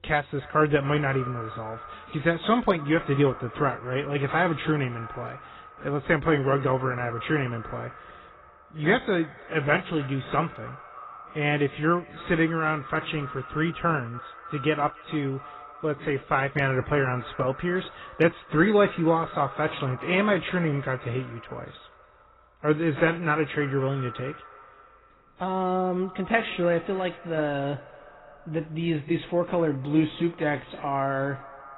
cast this card that might not even resolve. Because at some point, you have to deal with the threat, right? Like if I have a true name in play, let's say I'm playing Rugged Over and I have a true name in play you have to eventually do something and if you're sitting around fetching for three turns to get up to let's say five mana to play around spell pierce that's three life you lost off fetch lanes and my true got to hit you twice are, is that not a trade you're willing to take um contextually i feel like the that these these four colored blue soup decks are